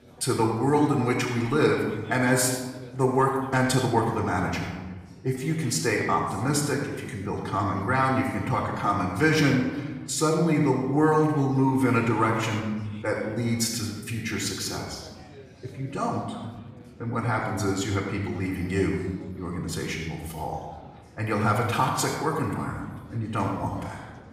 to the world in which we live and as the work and to the work of the manager. If you can stay optimistic, if you can build common ground, if you can talk a common vision, suddenly the world will move in a direction that leads to future success. If you don't, then what happens is you have people leaving you the organization will fall, and you'll have a toxic work environment, and you don't want that.